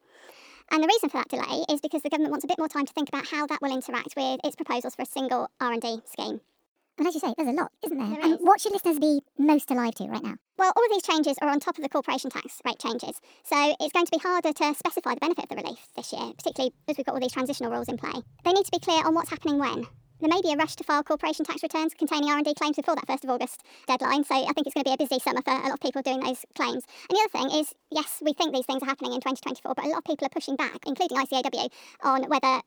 And the reason for that delay is because the government wants a bit more time to think about how that will interact with its proposals for a single R and D scheme. I well, mean, as you say, there's a lot, isn't there? There is. And what should listeners be most alive to right now? Well, all of these changes are on top of the corporation tax rate changes, so it's going to be harder to specify the benefit of the relief this year, particularly as we've got all these transitional rules in play. They need to be clear on what's happening when there may be a rush to file corporation tax returns containing r&d claims before that 1st of august deadline. so i think it's going to be a busy summer for a lot of people doing those claims. and the other thing is, yes, we think these things are happening in 2024, but a lot of people are pushing back, including icaw, on whether